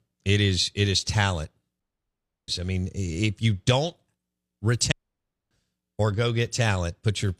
it is it is talent is i mean if you don't Retain or go get talent, put your